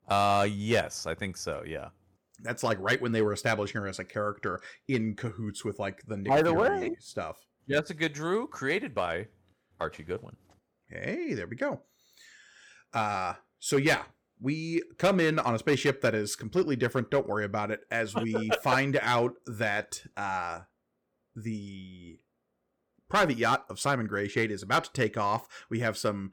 uh yes i think so yeah that's like right when they were establishing her as a character in cahoots with like the Nick by Fury the way, stuff Jessica that's a good drew created by archie goodwin hey okay, there we go uh so yeah we come in on a spaceship that is completely different don't worry about it as we find out that uh the private yacht of Simon Gray Shade is about to take off. We have some